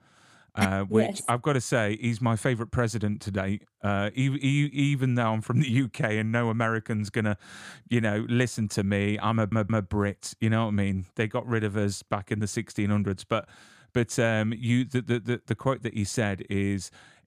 Uh, which yes. i've got to say he's my favorite president today uh even even though i'm from the uk and no american's going to you know listen to me i'm a brit you know what i mean they got rid of us back in the 1600s but but um you the the the, the quote that he said is